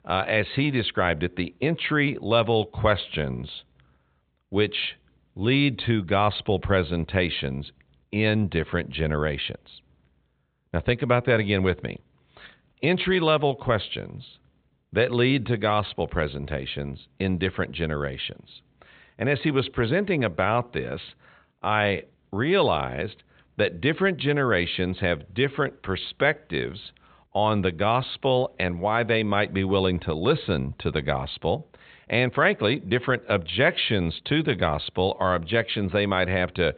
uh, as he described it the entry-level questions which lead to gospel presentations in different generations now think about that again with me entry-level questions that lead to gospel presentations in different generations. And as he was presenting about this, I realized that different generations have different perspectives on the gospel and why they might be willing to listen to the gospel. And frankly, different objections to the gospel are objections they might have to